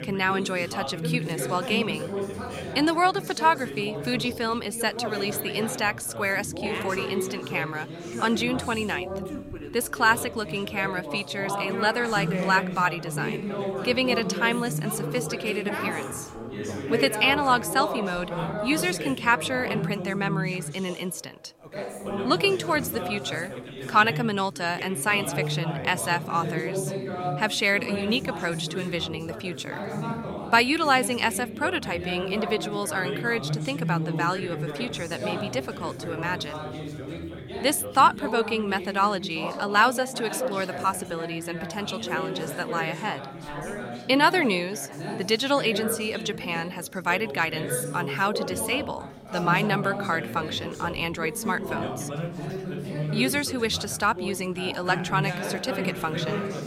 can now enjoy a touch of cuteness while gaming. In the world of photography, Fujifilm is set to release the Instax Square SQ40 instant camera on June 29th. This classic looking camera features a leather like black body design, giving it a timeless and sophisticated appearance. With its analog selfie mode, users can capture and print their memories in an instant. Looking towards the future, Konica Minolta and science fiction SF authors have shared a unique approach to envisioning the future. By utilizing SF prototyping, individuals are encouraged to think about the value of a future that may be difficult to imagine. This thought provoking methodology allows us to explore the possibilities and potential challenges that lie ahead. In other news, the Digital Agency of Japan has provided guidance on how to disable the My Number Card function on Android smartphones. Users who wish to stop using the Electronic Certificate function